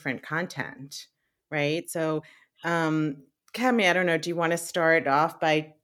content, right? So, um, Kami, I don't know. Do you want to start off by